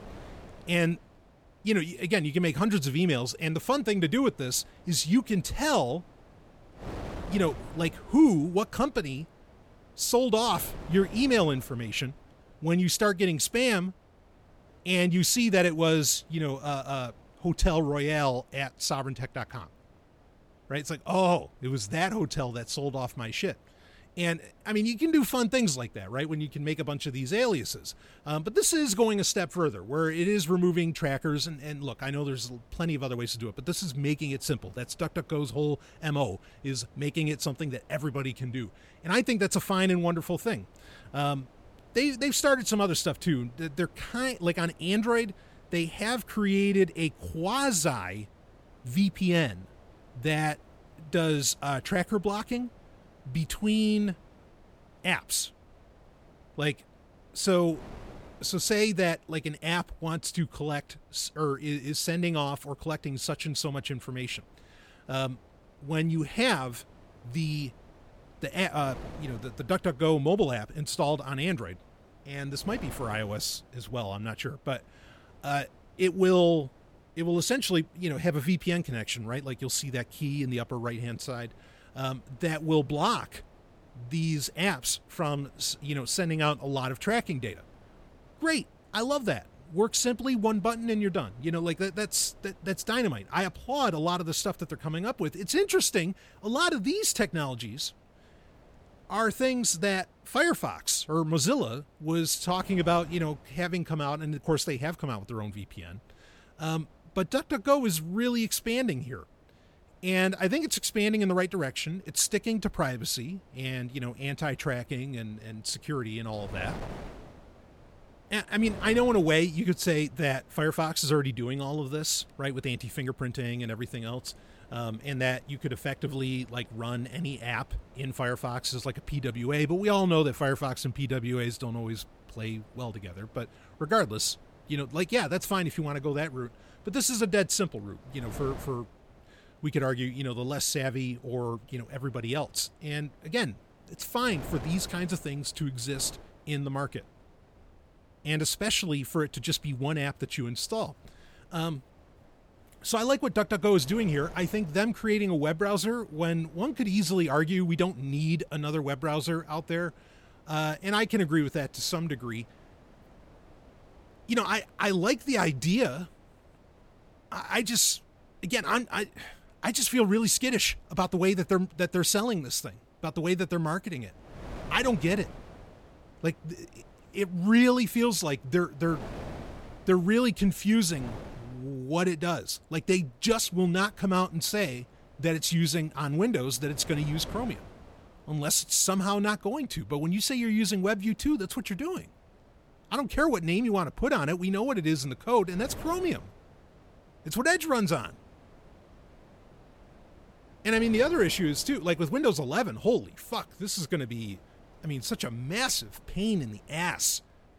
and. You know, again, you can make hundreds of emails. And the fun thing to do with this is you can tell, you know, like who, what company sold off your email information when you start getting spam and you see that it was, you know, a uh, uh, hotel royale at sovereigntech.com. Right? It's like, oh, it was that hotel that sold off my shit and i mean you can do fun things like that right when you can make a bunch of these aliases um, but this is going a step further where it is removing trackers and, and look i know there's plenty of other ways to do it but this is making it simple that's duckduckgo's whole m-o is making it something that everybody can do and i think that's a fine and wonderful thing um, they, they've started some other stuff too they're kind like on android they have created a quasi vpn that does uh, tracker blocking between apps like so so say that like an app wants to collect or is, is sending off or collecting such and so much information um when you have the the uh you know the, the duckduckgo mobile app installed on android and this might be for ios as well i'm not sure but uh it will it will essentially you know have a vpn connection right like you'll see that key in the upper right hand side um, that will block these apps from, you know, sending out a lot of tracking data. Great. I love that work simply one button and you're done. You know, like that, that's, that, that's dynamite. I applaud a lot of the stuff that they're coming up with. It's interesting. A lot of these technologies are things that Firefox or Mozilla was talking about, you know, having come out. And of course they have come out with their own VPN. Um, but DuckDuckGo is really expanding here. And I think it's expanding in the right direction. It's sticking to privacy and, you know, anti-tracking and, and security and all of that. And, I mean, I know in a way you could say that Firefox is already doing all of this, right, with anti-fingerprinting and everything else, um, and that you could effectively, like, run any app in Firefox as, like, a PWA. But we all know that Firefox and PWAs don't always play well together. But regardless, you know, like, yeah, that's fine if you want to go that route. But this is a dead simple route, you know, for, for, we could argue, you know, the less savvy or, you know, everybody else. And again, it's fine for these kinds of things to exist in the market and especially for it to just be one app that you install. Um, so I like what DuckDuckGo is doing here. I think them creating a web browser when one could easily argue, we don't need another web browser out there. Uh, and I can agree with that to some degree. You know, I, I like the idea. I, I just, again, I'm, I, I just feel really skittish about the way that they're that they're selling this thing, about the way that they're marketing it. I don't get it. Like it really feels like they're they're they're really confusing what it does. Like they just will not come out and say that it's using on Windows that it's going to use Chromium, unless it's somehow not going to. But when you say you're using WebView2, that's what you're doing. I don't care what name you want to put on it. We know what it is in the code, and that's Chromium. It's what Edge runs on. And I mean, the other issue is too, like with Windows 11. Holy fuck, this is going to be, I mean, such a massive pain in the ass